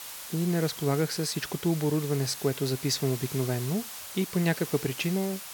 и не разполагах със всичкото оборудване, с което записвам обикновенно и по някаква причина